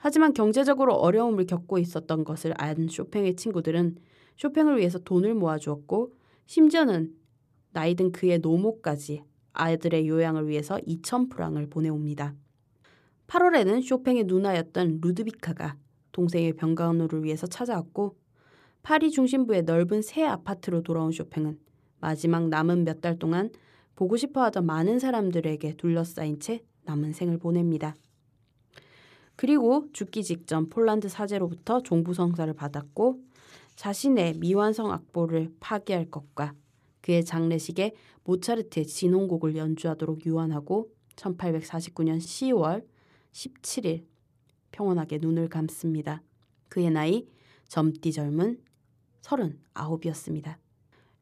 경제적으로 어려움을 겪고 있었던 것을 안 쇼팽의 친구들은 쇼팽을 위해서 돈을 모아주었고 심지어는 나이 든 그의 노모까지 아이들의 요양을 위해서 2 0 0 0 프랑을 보내 옵니다. 8월에는 쇼팽의 누나였던 루드비카가 동생의 병간호를 위해서 찾아왔고 파리 중심부의 넓은 새 아파트로 돌아온 쇼팽은 마지막 남은 몇달 동안 보고 싶어 하던 많은 사람들에게 둘러싸인 채 남은 생을 보냅니다. 그리고 죽기 직전 폴란드 사제로부터 종부 성사를 받았고 자신의 미완성 악보를 파괴할 것과 그의 장례식에 모차르트의 진혼곡을 연주하도록 유언하고 1849년 10월 17일 평온하게 눈을 감습니다. 그의 나이 점띠 젊은 39이었습니다.